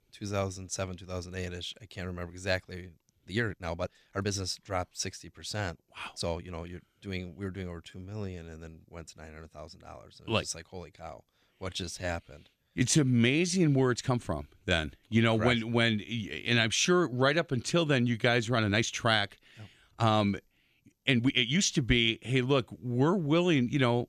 2008-ish. I can't remember exactly the year now, but our business dropped 60%. Wow. So, you know, you're doing we were doing over 2 million and then went to 900,000. dollars It's like, like, holy cow. What just happened? It's amazing where it's come from. Then, you know, Correct. when when and I'm sure right up until then you guys were on a nice track. Yep. Um and we it used to be, hey, look, we're willing, you know,